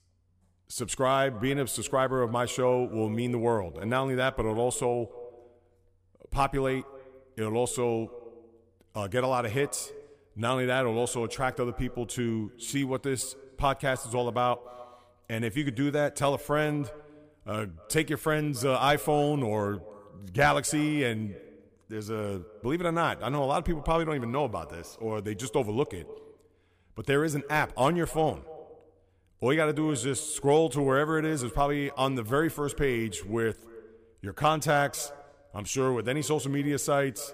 subscribe. Being a subscriber of my show will mean the world. And not only that, but it'll also populate. It'll also uh, get a lot of hits. Not only that, it'll also attract other people to see what this podcast is all about. And if you could do that, tell a friend, uh, take your friend's uh, iPhone or Galaxy. And there's a, believe it or not, I know a lot of people probably don't even know about this or they just overlook it. But there is an app on your phone. All you got to do is just scroll to wherever it is. It's probably on the very first page with your contacts, I'm sure with any social media sites,